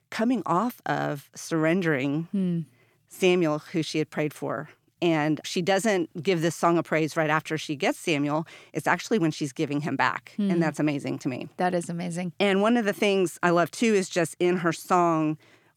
coming off of surrendering hmm. Samuel, who she had prayed for. And she doesn't give this song of praise right after she gets Samuel. It's actually when she's giving him back. Hmm. And that's amazing to me. that is amazing, and one of the things I love, too, is just in her song.